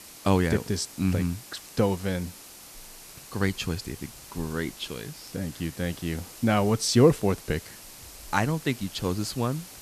oh yeah dip this like mm-hmm. dove in great choice david great choice thank you thank you now what's your fourth pick i don't think you chose this one